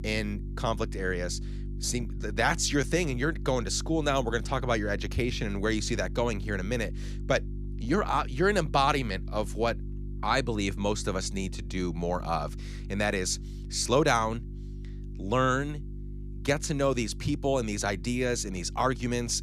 in conflict areas seem that's your thing. And you're going to school now. We're going to talk about your education and where you see that going here in a minute. But you're, you're an embodiment of what I believe most of us need to do more of. And that is slow down, learn get to know these people and these ideas and these arguments